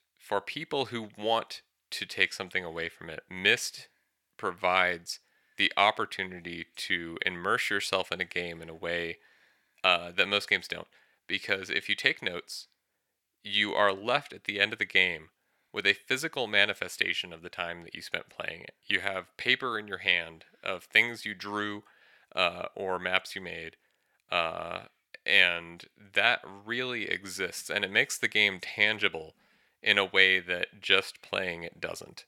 for people who want to take something away from it, Mist provides the opportunity to immerse yourself in a game in a way uh, that most games don't. Because if you take notes, you are left at the end of the game with a physical manifestation of the time that you spent playing it. You have paper in your hand of things you drew. Uh, or maps you made, uh, and that really exists, and it makes the game tangible in a way that just playing it doesn't.